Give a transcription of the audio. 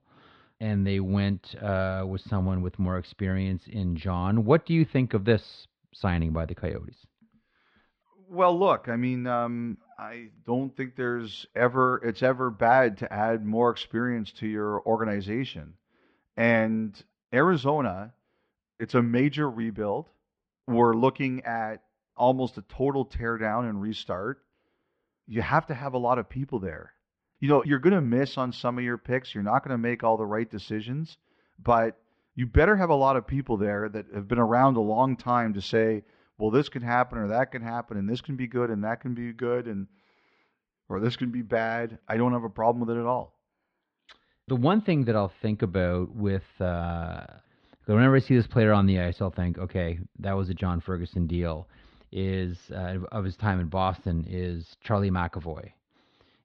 and they went uh, with someone with more experience in john what do you think of this signing by the coyotes well look i mean um, i don't think there's ever it's ever bad to add more experience to your organization and arizona it's a major rebuild we're looking at almost a total teardown and restart you have to have a lot of people there. You know, you're going to miss on some of your picks. You're not going to make all the right decisions, but you better have a lot of people there that have been around a long time to say, "Well, this could happen, or that could happen, and this can be good, and that can be good, and or this can be bad." I don't have a problem with it at all. The one thing that I'll think about with uh, whenever I see this player on the ice, I'll think, "Okay, that was a John Ferguson deal." Is uh, of his time in Boston is Charlie McAvoy.